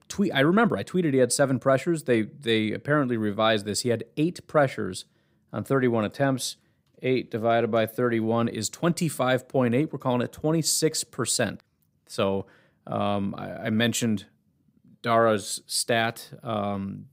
tweet I remember I tweeted he had seven pressures. they they apparently revised this. He had eight pressures on 31 attempts. 8 divided by 31 is 25.8. We're calling it 26%. So um, I, I mentioned Dara's stat um,